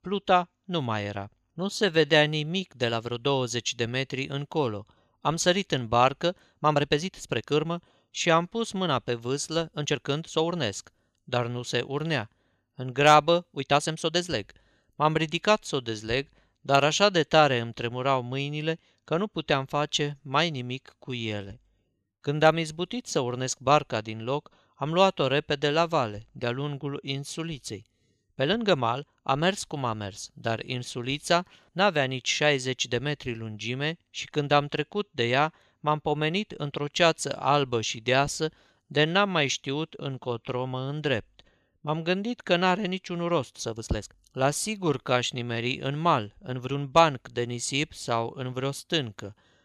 Pluta nu mai era. Nu se vedea nimic de la vreo 20 de metri încolo. Am sărit în barcă, m-am repezit spre cârmă. Și am pus mâna pe vâslă încercând să o urnesc, dar nu se urnea. În grabă, uitasem să o dezleg. M-am ridicat să o dezleg, dar așa de tare îmi tremurau mâinile că nu puteam face mai nimic cu ele. Când am izbutit să urnesc barca din loc, am luat-o repede la vale, de-a lungul insuliței. Pe lângă mal a mers cum a mers, dar insulița n-avea nici 60 de metri lungime, și când am trecut de ea. M-am pomenit într-o ceață albă și deasă, de n-am mai știut încotromă îndrept. M-am gândit că n-are niciun rost să vâslesc. La sigur că aș nimeri în mal, în vreun banc de nisip sau în vreo stâncă.